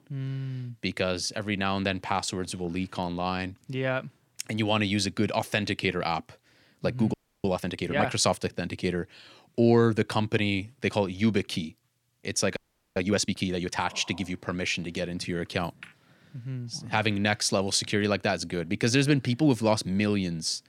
mm. because every now and then passwords will leak online. Yeah. And you want to use a good authenticator app like mm-hmm. Google Authenticator, yeah. Microsoft Authenticator, or the company, they call it YubiKey. It's like a USB key that you attach oh. to give you permission to get into your account. Mm-hmm. Having next level security like that is good because there's been people who've lost millions.